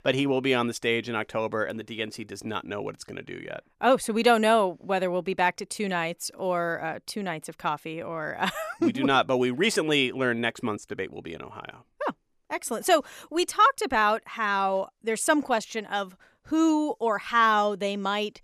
but he will be on the stage in October and the DNC does not know what it's going to do yet. Oh, so we don't know whether we'll be back to two nights or uh, two nights of coffee or... Uh, we do not, but we recently learned next month's debate will be in Ohio. Oh, excellent. So we talked about how there's some question of who or how they might